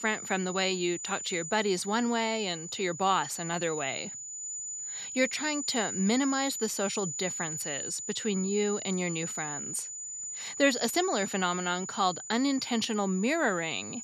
from the way you talk to your buddies one way and to your boss another way. You're trying to minimize the social differences between you and your new friends. There's a similar phenomenon called unintentional mirroring,